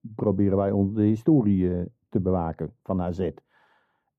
proberen wij onze historie te bewaken van AZ.